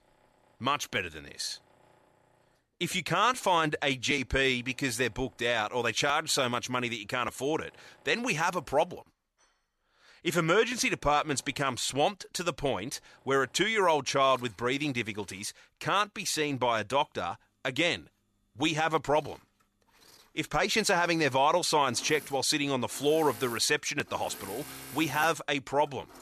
Much better than this. If you can't find a GP because they're booked out or they charge so much money that you can't afford it, then we have a problem. If emergency departments become swamped to the point where a two year old child with breathing difficulties can't be seen by a doctor, again, we have a problem. If patients are having their vital signs checked while sitting on the floor of the reception at the hospital, we have a problem.